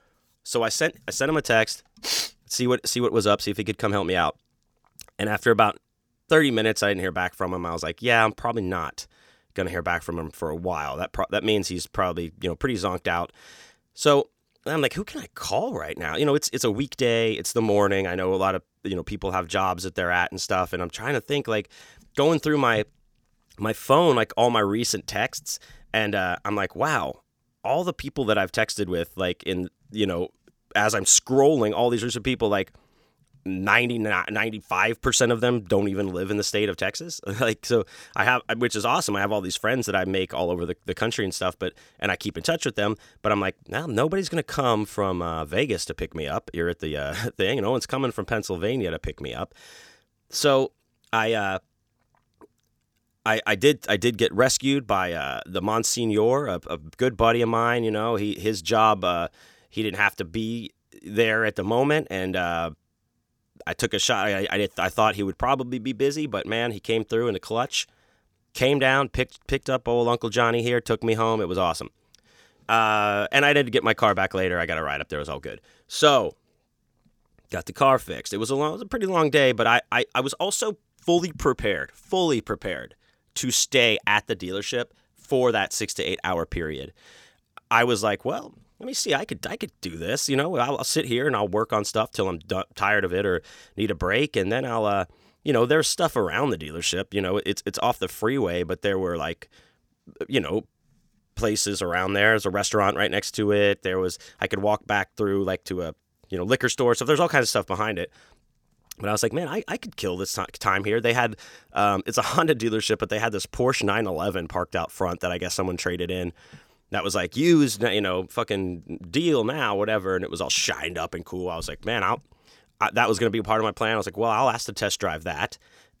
So I sent I sent him a text, see what see what was up, see if he could come help me out. And after about 30 minutes, I didn't hear back from him. I was like, yeah, I'm probably not gonna hear back from him for a while. That pro- that means he's probably you know pretty zonked out. So I'm like, who can I call right now? You know, it's it's a weekday, it's the morning. I know a lot of you know people have jobs that they're at and stuff, and I'm trying to think like, going through my my phone like all my recent texts, and uh, I'm like, wow, all the people that I've texted with like in you know as I'm scrolling, all these groups of people like. 99, 95% of them don't even live in the state of Texas. Like so I have which is awesome. I have all these friends that I make all over the, the country and stuff but and I keep in touch with them, but I'm like now nobody's going to come from uh, Vegas to pick me up. You're at the uh, thing and no one's coming from Pennsylvania to pick me up. So I uh I I did I did get rescued by uh the monsignor, a, a good buddy of mine, you know. He his job uh he didn't have to be there at the moment and uh I took a shot. I, I, I thought he would probably be busy, but man, he came through in a clutch. Came down, picked picked up old Uncle Johnny here, took me home. It was awesome. Uh, and I did to get my car back later. I got a ride up there. It was all good. So, got the car fixed. It was a long. It was a pretty long day, but I I, I was also fully prepared, fully prepared to stay at the dealership for that six to eight hour period. I was like, well. Let me see. I could, I could do this. You know, I'll, I'll sit here and I'll work on stuff till I'm d- tired of it or need a break, and then I'll, uh, you know, there's stuff around the dealership. You know, it's it's off the freeway, but there were like, you know, places around there. There's a restaurant right next to it. There was I could walk back through like to a, you know, liquor store. So there's all kinds of stuff behind it. But I was like, man, I, I could kill this t- time here. They had, um, it's a Honda dealership, but they had this Porsche 911 parked out front that I guess someone traded in. That was like used, you know, fucking deal now, whatever. And it was all shined up and cool. I was like, man, I'll, I, that was going to be part of my plan. I was like, well, I'll ask to test drive that.